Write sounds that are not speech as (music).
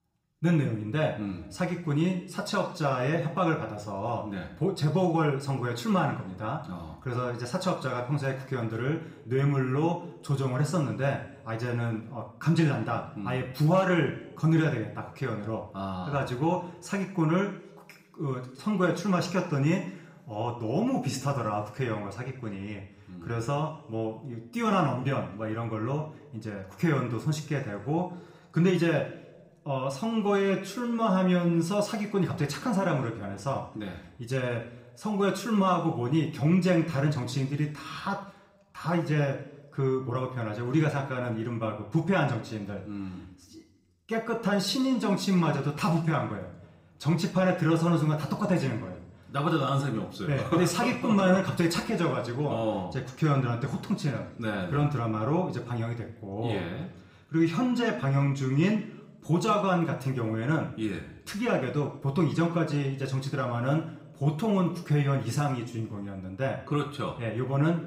는 내용인데 음. 사기꾼이 사채업자의 협박을 받아서 네. 재보궐 선거에 출마하는 겁니다. 어. 그래서 이제 사채업자가 평소에 국회의원들을 뇌물로 조종을 했었는데 아, 이제는 어, 감질난다. 음. 아예 부활을 거느려야 되겠다 국회의원으로 아. 해가지고 사기꾼을 국, 어, 선거에 출마시켰더니 어 너무 비슷하더라 국회의원과 사기꾼이. 음. 그래서 뭐이 뛰어난 언변 뭐 이런 걸로 이제 국회의원도 손쉽게 되고 근데 이제 어 선거에 출마하면서 사기꾼이 갑자기 착한 사람으로 변해서 네. 이제 선거에 출마하고 보니 경쟁 다른 정치인들이 다다 다 이제 그 뭐라고 표현하죠 우리가 생각하는 이른바 그 부패한 정치인들 음. 깨끗한 신인 정치인마저도 다 부패한 거예요 정치판에 들어서는 순간 다 똑같아지는 거예요 나보다 나은 사람이 없어요. 네. 근데 사기꾼만은 갑자기 착해져가지고 (laughs) 어. 이제 국회의원들한테 호통치는 네네. 그런 드라마로 이제 방영이 됐고 예. 그리고 현재 방영 중인. 보좌관 같은 경우에는 예. 특이하게도 보통 이전까지 이제 정치 드라마는 보통은 국회의원 이상이 주인공이었는데 그렇죠. 예, 요번은